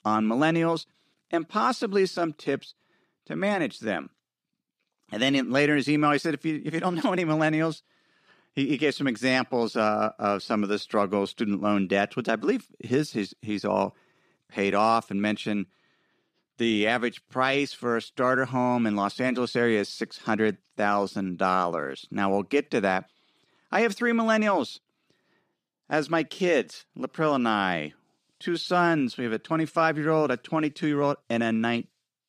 on millennials and possibly some tips to manage them. And then later in his email, he said, if you, if you don't know any millennials, he, he gave some examples uh, of some of the struggles, student loan debts, which I believe his, his he's all paid off and mentioned the average price for a starter home in Los Angeles area is $600,000. Now we'll get to that. I have three millennials as my kids, Lapril and I, two sons. We have a 25-year-old, a 22-year-old, and a 19